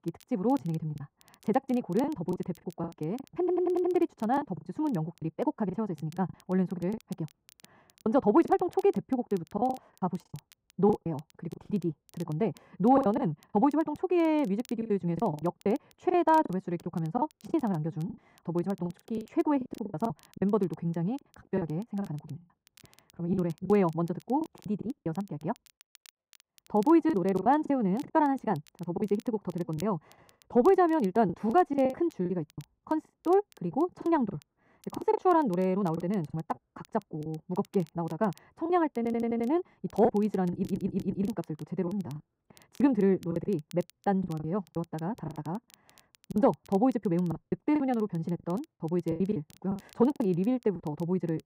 특집으로 진행이 됩니다. 제작진이 고른 더보이즈 대표곡과 함께 팬들이 추천한 더보이즈 숨은 명곡들이 빼곡하게 채워져 있으니까 얼른 소개를 할게요. 먼저 더보이즈 활동 초기 대표곡들부터 가보시죠. 노 no 에어 그리고 DDD. 들을 건데, No a 는 더보이즈 활동 초기의 뮤직비디오들 중에서 역대 최다 조회수를 기록하면서 신인상을 안겨준 더보이즈 활동 초기 최고의 히트곡이라서 멤버들도 굉장히 각별하게 생각하는 곡입니다. 그러면 이 노래, 노 o 어 먼저 듣고, DDD 이어서 함께 할게요. 더보이즈 노래로만 채우는 특별한 한 시간. 자, 더보이즈 히트곡 더 들을 건데요. 더보이즈 하면 일단 두 가지의 큰 줄기가 있죠. 컨셉돌 그리고 청량돌. 컨셉추얼한 노래로 나올 때는 정말 딱 각잡고 무겁게 나오다가 청량할 때는 더보이즈라는 이름값을 또 제대로 합니다. 지금 들을 노래들이 맵단 조합이에요. 매웠다가 달았다가. 먼저 더보이즈표 매운맛, 늑대소년으로 변신했던 더보이즈의 리빌 됐고요. 저는 딱이 리빌 때부터 더보이즈를